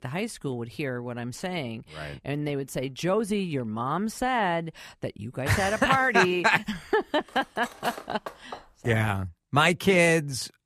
the high school would hear what I'm saying right. and they would say, Josie, your mom said that you guys had a party. yeah. My kids,